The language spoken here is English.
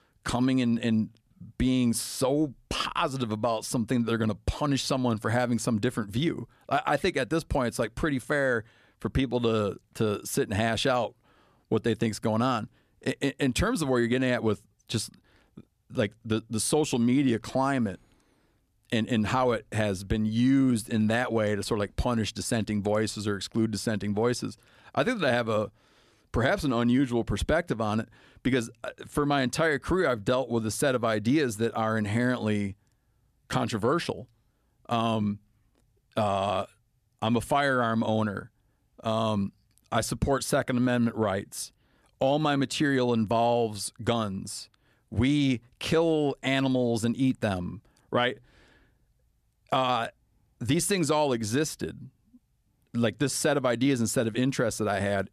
coming in and being so positive about something that they're going to punish someone for having some different view. I, I think at this point it's like pretty fair for people to to sit and hash out what they think's going on in, in terms of where you're getting at with just like the, the social media climate and, and how it has been used in that way to sort of like punish dissenting voices or exclude dissenting voices. I think that I have a, perhaps an unusual perspective on it because for my entire career, I've dealt with a set of ideas that are inherently controversial. Um, uh, I'm a firearm owner. Um, I support Second Amendment rights. All my material involves guns. We kill animals and eat them, right? Uh, these things all existed. Like this set of ideas and set of interests that I had